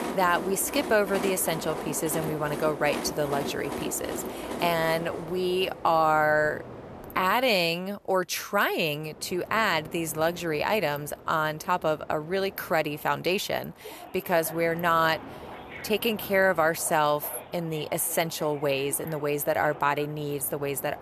that we skip over the essential pieces and we want to go right to the luxury pieces. And we are adding or trying to add these luxury items on top of a really cruddy foundation because we're not taking care of ourselves. In the essential ways, in the ways that our body needs, the ways, that,